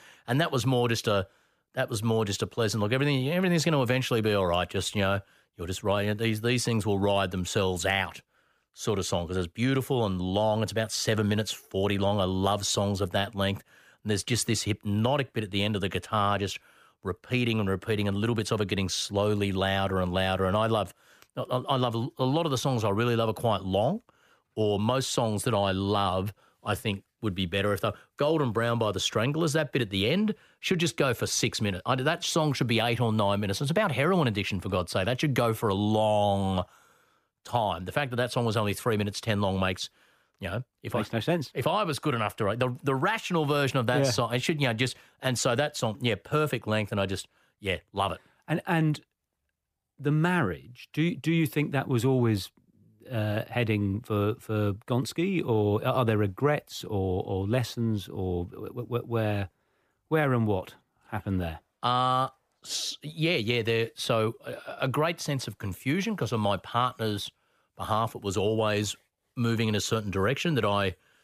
and that was more just a that was more just a pleasant look. Everything everything's going to eventually be all right. Just you know, you're just right. These these things will ride themselves out sort of song because it's beautiful and long it's about seven minutes forty long i love songs of that length and there's just this hypnotic bit at the end of the guitar just repeating and repeating and little bits of it getting slowly louder and louder and i love I love a lot of the songs i really love are quite long or most songs that i love i think would be better if golden brown by the stranglers that bit at the end should just go for six minutes that song should be eight or nine minutes it's about heroin addiction for god's sake that should go for a long Time. The fact that that song was only three minutes ten long makes, you know, if makes I makes no sense. If I was good enough to write the, the rational version of that yeah. song, it should you know just and so that song yeah perfect length and I just yeah love it and and the marriage do do you think that was always uh, heading for for Gonski or are there regrets or or lessons or where where and what happened there uh, yeah yeah there so a great sense of confusion because of my partners half it was always moving in a certain direction that I,